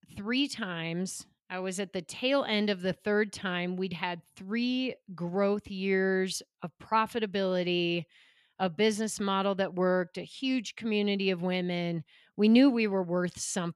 3 times I was at the tail end of the third time. We'd had three growth years of profitability, a business model that worked, a huge community of women. We knew we were worth